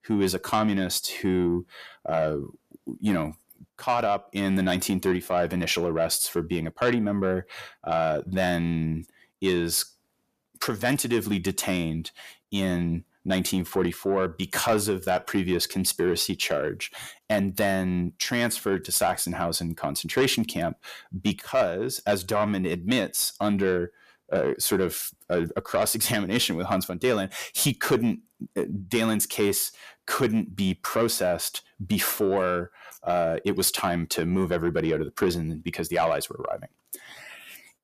who is a communist who, uh, you know, caught up in the 1935 initial arrests for being a party member, uh, then is preventatively detained in. 1944, because of that previous conspiracy charge, and then transferred to Sachsenhausen concentration camp. Because, as Daumann admits, under a, sort of a, a cross examination with Hans von Dalen, he couldn't, Dalen's case couldn't be processed before uh, it was time to move everybody out of the prison because the Allies were arriving